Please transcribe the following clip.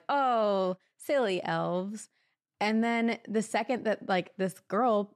oh, silly elves. And then the second that like this girl